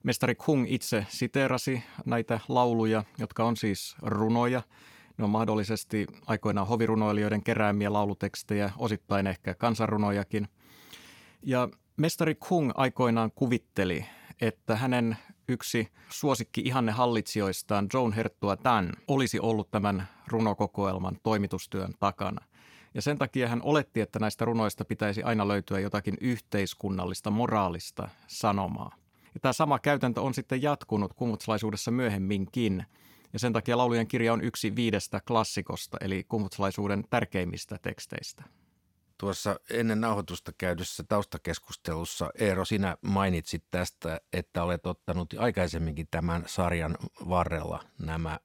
Mestari Kung itse siterasi näitä lauluja, jotka on siis runoja. Ne on mahdollisesti aikoinaan hovirunoilijoiden keräämiä laulutekstejä, osittain ehkä kansarunojakin. Ja mestari Kung aikoinaan kuvitteli, että hänen yksi suosikki ihanne hallitsijoistaan, Joan Hertua Tan, olisi ollut tämän runokokoelman toimitustyön takana. Ja sen takia hän oletti, että näistä runoista pitäisi aina löytyä jotakin yhteiskunnallista, moraalista sanomaa. Ja tämä sama käytäntö on sitten jatkunut kumutsalaisuudessa myöhemminkin. Ja sen takia laulujen kirja on yksi viidestä klassikosta, eli kumutsalaisuuden tärkeimmistä teksteistä. Tuossa ennen nauhoitusta käydyssä taustakeskustelussa, Eero, sinä mainitsit tästä, että olet ottanut aikaisemminkin tämän sarjan varrella nämä